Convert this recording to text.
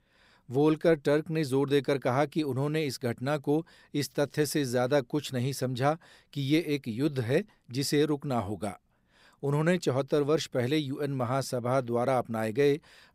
Volker Turk ने जोर देकर कहा कि उन्होंने इस घटना को इस तथ्य से ज्यादा कुछ नहीं समझा कि यह एक युद्ध है जिसे रुकना होगा उन्होंने चौहत्तर वर्ष पहले यूएन महासभा द्वारा अपनाए गए